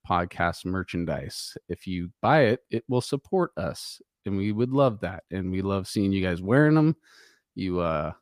Podcast merchandise. If you buy it, it will support us. And we would love that. And we love seeing you guys wearing them. You uh